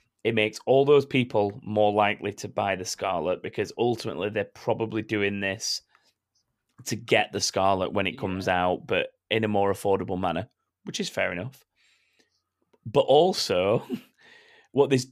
it makes all those people more likely to buy the scarlet because ultimately they're probably doing this to get the scarlet when it yeah. comes out but in a more affordable manner which is fair enough but also, what this